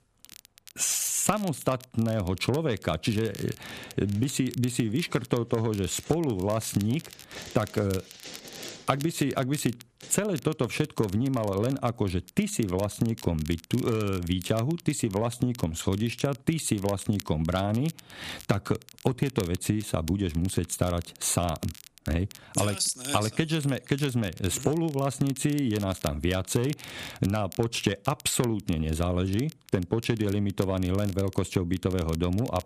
samostatného človeka, čiže by si, by si vyškrtol toho, že spolu vlastník, tak e, ak, by si, ak by si celé toto všetko vnímal len ako, že ty si vlastníkom bytu, e, výťahu, ty si vlastníkom schodišťa, ty si vlastníkom brány, tak o tieto veci sa budeš musieť starať sám. Hej. Ale, ale keďže, sme, keďže sme spoluvlastníci, je nás tam viacej, na počte absolútne nezáleží. Ten počet je limitovaný len veľkosťou bytového domu a